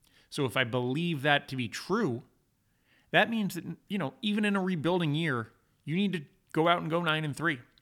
So if I believe that to be true, that means that you know, even in a rebuilding year, you need to go out and go nine and three.